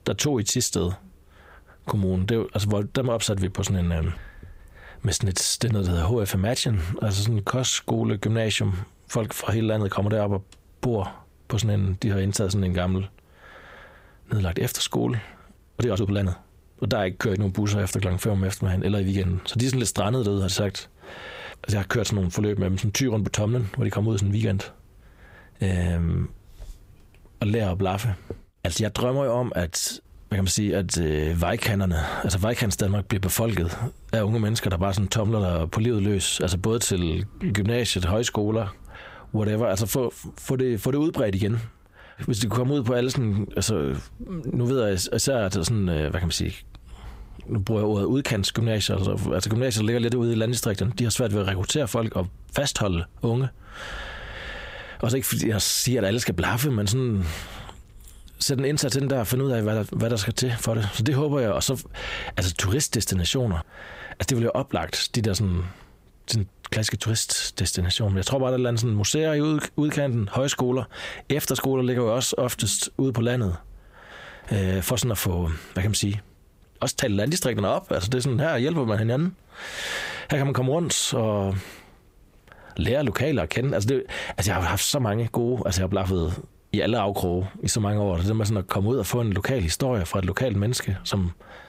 der er to i Tissted, kommunen. Det er, altså, hvor, dem opsatte vi på sådan en, øh, med sådan et, det er noget, der hedder HF Imagine, altså sådan en kostskole, gymnasium. Folk fra hele landet kommer derop og bor på sådan en, de har indtaget sådan en gammel nedlagt efterskole. Og det er også ude på landet. Og der er ikke kørt nogen busser efter klokken 5 om eftermiddagen eller i weekenden. Så de er sådan lidt strandede derude, har jeg de sagt. Altså jeg har kørt sådan nogle forløb med dem, sådan en rundt på Tomlen, hvor de kom ud i sådan en weekend. Øh, og lære at blaffe. Altså, jeg drømmer jo om, at, hvad kan man sige, at øh, altså vejkants Danmark bliver befolket af unge mennesker, der bare tomler der på livet løs. Altså både til gymnasiet, højskoler, whatever. Altså få, få det, få det udbredt igen. Hvis det kunne komme ud på alle sådan, altså nu ved jeg især, at sådan, øh, hvad kan man sige, nu bruger jeg ordet udkantsgymnasier, altså, altså gymnasier, ligger lidt ude i landdistrikterne, de har svært ved at rekruttere folk og fastholde unge. Og så ikke fordi jeg siger, at alle skal blaffe, men sådan sæt en indsats til den der og finde ud af, hvad der, hvad der, skal til for det. Så det håber jeg. Og så altså, turistdestinationer, at altså, det vil jo oplagt, de der sådan, de, sådan klassiske turistdestinationer. Jeg tror bare, der er et eller andet, sådan museer i udkanten, højskoler. Efterskoler ligger jo også oftest ude på landet øh, for sådan at få, hvad kan man sige, også tale landdistrikterne op. Altså det er sådan, her hjælper man hinanden. Her kan man komme rundt og lære lokaler at kende. Altså, det, altså, jeg har haft så mange gode, altså jeg har blaffet i alle afkroge i så mange år, det er med sådan at komme ud og få en lokal historie fra et lokalt menneske, som